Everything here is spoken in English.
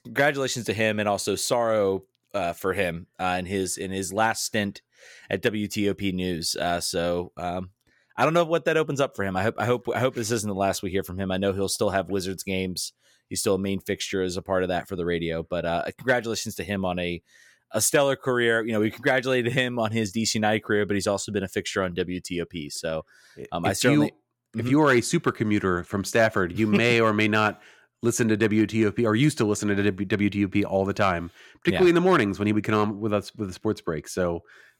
congratulations to him and also sorrow uh, for him and uh, his in his last stint at WTOP News. Uh, so um, I don't know what that opens up for him. I hope I hope I hope this isn't the last we hear from him. I know he'll still have Wizards games. He's still a main fixture as a part of that for the radio. But uh, congratulations to him on a. A Stellar career, you know, we congratulated him on his dc night career, but he's also been a fixture on WTOP. So, um, if, I you, mm-hmm. if you are a super commuter from Stafford, you may or may not listen to WTOP or used to listen to WTOP all the time, particularly yeah. in the mornings when he would come on with us with a sports break. So,